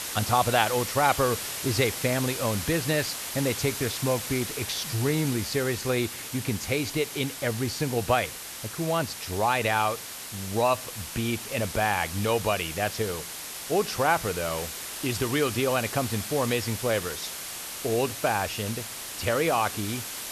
On top of that, Old Trapper is a family-owned business and they take their smoked beef extremely seriously. You can taste it in every single bite. Like who wants dried out, rough beef in a bag? Nobody. That's who. Old Trapper though is the real deal and it comes in four amazing flavors: Old Fashioned, Teriyaki,